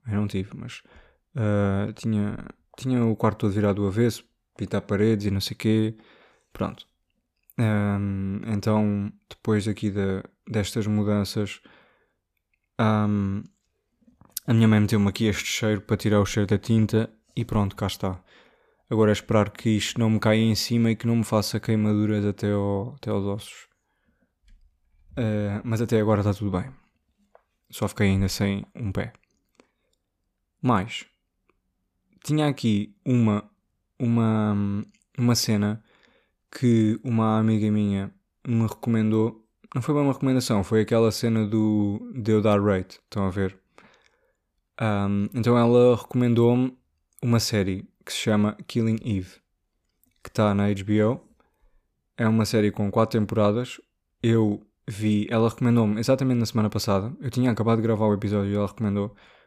eu não tive, mas uh, tinha, tinha o quarto todo virado ao avesso, pintar paredes e não sei quê. Pronto. Hum, então, depois aqui de, destas mudanças, há. Hum, a minha mãe meteu-me aqui este cheiro para tirar o cheiro da tinta e pronto, cá está. Agora é esperar que isto não me caia em cima e que não me faça queimaduras até, ao, até aos ossos. Uh, mas até agora está tudo bem. Só fiquei ainda sem um pé. Mais. Tinha aqui uma. uma. uma cena que uma amiga minha me recomendou. Não foi bem uma recomendação, foi aquela cena do. de eu dar rate. Estão a ver? Um, então ela recomendou-me uma série que se chama Killing Eve que está na HBO é uma série com 4 temporadas eu vi, ela recomendou-me exatamente na semana passada eu tinha acabado de gravar o episódio e ela recomendou